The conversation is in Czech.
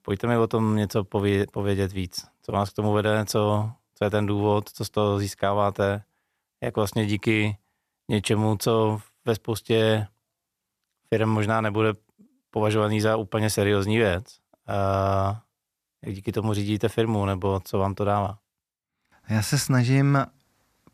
Pojďte mi o tom něco povědět víc, co vás k tomu vede, co, co je ten důvod, co z toho získáváte, Jak vlastně díky něčemu, co ve spoustě firm možná nebude považovaný za úplně seriózní věc. A jak díky tomu řídíte firmu nebo co vám to dává? Já se snažím